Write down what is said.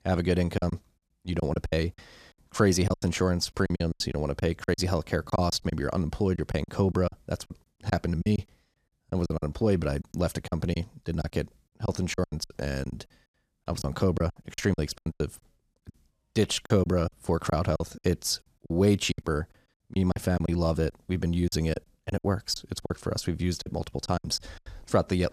have a good income, you don't want to pay crazy health insurance premiums, you don't want to pay crazy health care costs. Maybe you're unemployed, you're paying Cobra. That's what happened to me. I was not unemployed, but I left a company, did not get Health insurance and I was on Cobra, extremely expensive. Ditch Cobra for Crowd Health. It's way cheaper. Me and my family love it. We've been using it and it works. It's worked for us. We've used it multiple times throughout the